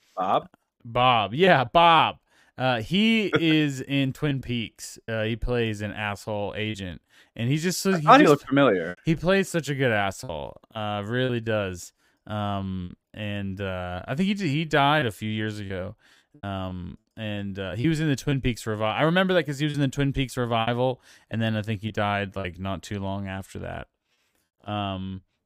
Bob. Bob. Yeah, Bob. Uh, he is in Twin Peaks. Uh, he plays an asshole agent, and he just, just looks familiar. He plays such a good asshole, uh, really does. Um, and uh, I think he, did, he died a few years ago, um, and uh, he was in the Twin Peaks revival. I remember that because he was in the Twin Peaks revival, and then I think he died like not too long after that. Um,